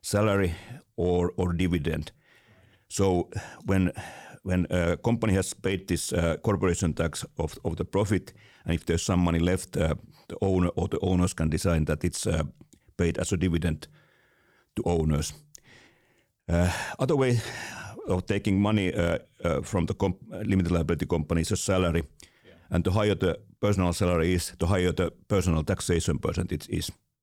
salary or, or dividend. So when, when a company has paid this uh, corporation tax of, of the profit, and if there's some money left, uh, the owner or the owners can decide that it's uh, paid as a dividend to owners. Uh, other way of taking money uh, uh, from the comp limited liability companies, a salary. Yeah. And the higher the personal salary is, the higher the personal taxation percentage is.